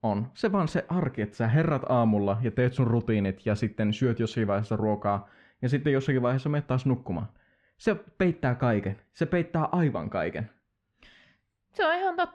on. Se vaan se arki, että sä herrat aamulla ja teet sun rutiinit ja sitten syöt jossakin vaiheessa ruokaa ja sitten jossakin vaiheessa menet taas nukkumaan. Se peittää kaiken. Se peittää aivan kaiken. Se on ihan